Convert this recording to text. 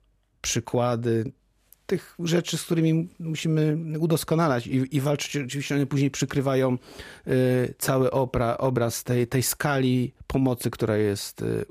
przykłady. Tych rzeczy, z którymi musimy udoskonalać i, i walczyć oczywiście, one później przykrywają cały obraz tej, tej skali pomocy, która jest